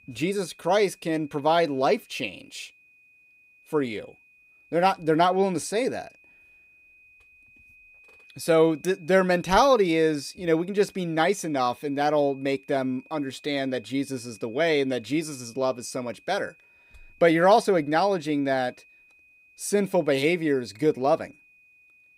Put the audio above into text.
Jesus Christ can provide life change for you they're not they're not willing to say that. So, th- their mentality is, you know, we can just be nice enough and that'll make them understand that Jesus is the way and that Jesus' love is so much better. But you're also acknowledging that sinful behavior is good loving,